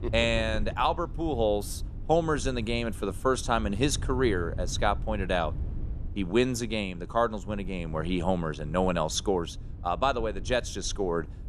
and Albert Pujols homers in the game. And for the first time in his career, as Scott pointed out, he wins a game. The Cardinals win a game where he homers and no one else scores. Uh, by the way, the Jets just scored,